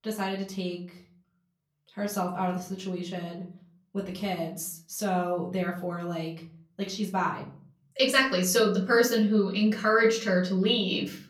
decided to take herself out of the situation with the kids, so therefore, like, like she's by. Exactly. So the person who encouraged her to leave